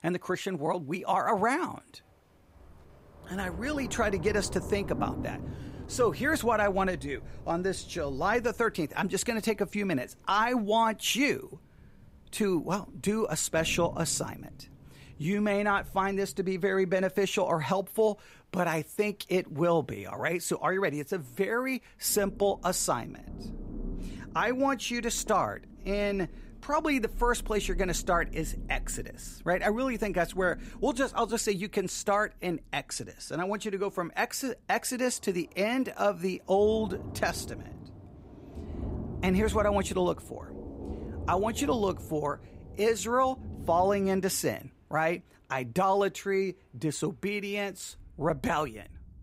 and the Christian world we are around. And I really try to get us to think about that. So here's what I want to do on this July the 13th. I'm just going to take a few minutes. I want you to, well, do a special assignment. You may not find this to be very beneficial or helpful, but I think it will be. All right. So are you ready? It's a very simple assignment. I want you to start in Probably the first place you're going to start is Exodus, right? I really think that's where we'll just, I'll just say you can start in Exodus. And I want you to go from ex- Exodus to the end of the Old Testament. And here's what I want you to look for. I want you to look for Israel falling into sin, right? Idolatry, disobedience, rebellion.